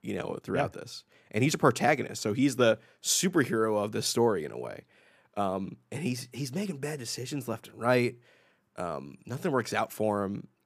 you know throughout yeah. this and he's a protagonist so he's the superhero of this story in a way um, and he's he's making bad decisions left and right um, nothing works out for him